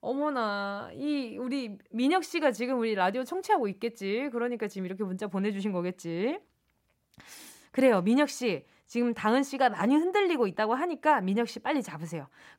어머나, 이, 우리, 민혁 씨가 지금 우리 라디오 청취하고 있겠지. 그러니까 지금 이렇게 문자 보내주신 거겠지. 그래요, 민혁 씨. 지금 당은 씨가 많이 흔들리고 있다고 하니까 민혁 씨 빨리 잡으세요.